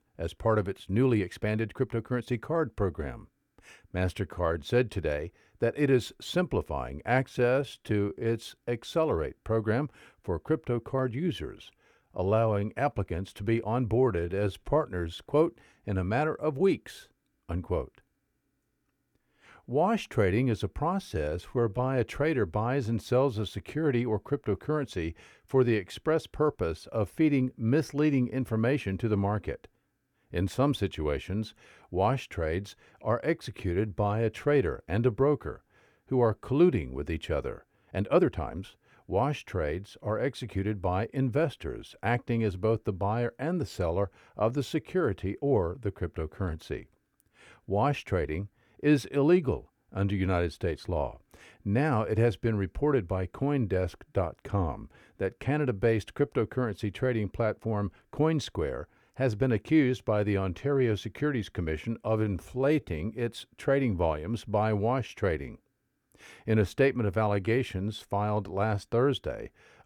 as part of its newly expanded cryptocurrency card program. Mastercard said today that it is simplifying access to its Accelerate program for crypto card users, allowing applicants to be onboarded as partners, quote, in a matter of weeks, unquote. Wash trading is a process whereby a trader buys and sells a security or cryptocurrency for the express purpose of feeding misleading information to the market. In some situations, wash trades are executed by a trader and a broker who are colluding with each other, and other times, wash trades are executed by investors acting as both the buyer and the seller of the security or the cryptocurrency. Wash trading. Is illegal under United States law. Now it has been reported by Coindesk.com that Canada based cryptocurrency trading platform CoinSquare has been accused by the Ontario Securities Commission of inflating its trading volumes by wash trading. In a statement of allegations filed last Thursday,